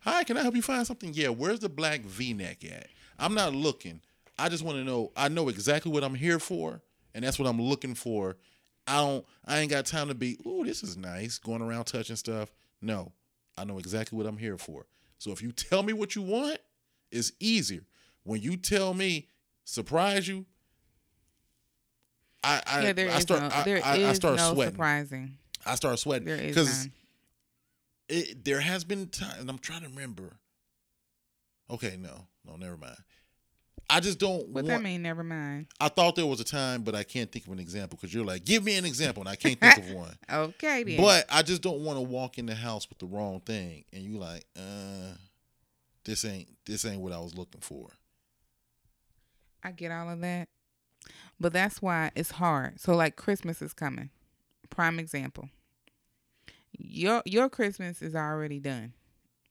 Hi, can I help you find something? Yeah, where's the black V-neck at? I'm not looking. I just want to know. I know exactly what I'm here for, and that's what I'm looking for. I don't, I ain't got time to be, ooh, this is nice, going around touching stuff. No, I know exactly what I'm here for. So if you tell me what you want, it's easier. When you tell me, surprise you. I, I, yeah, there is I start no. There I, I, is I, start no sweating. Surprising. I start sweating because there, there has been time, and I'm trying to remember. Okay, no, no, never mind. I just don't. What want, that mean? Never mind. I thought there was a time, but I can't think of an example. Because you're like, give me an example, and I can't think of one. okay, then. but I just don't want to walk in the house with the wrong thing, and you're like, uh, this ain't this ain't what I was looking for. I get all of that. But that's why it's hard. So, like Christmas is coming, prime example. Your your Christmas is already done.